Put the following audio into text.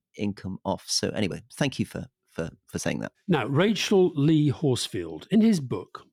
income off. So anyway, thank you for for for saying that. Now Rachel Lee Horsfield, in his book